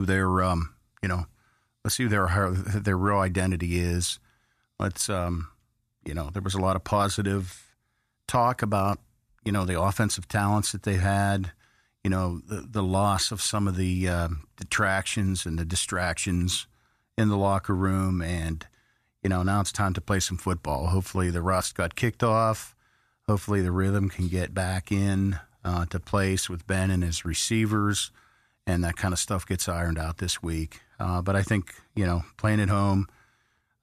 they um you know, let's see their their real identity is. Let's um you know, there was a lot of positive talk about you know the offensive talents that they had. You know, the, the loss of some of the detractions uh, and the distractions in the locker room. And, you know, now it's time to play some football. Hopefully, the rust got kicked off. Hopefully, the rhythm can get back in uh, to place with Ben and his receivers, and that kind of stuff gets ironed out this week. Uh, but I think, you know, playing at home,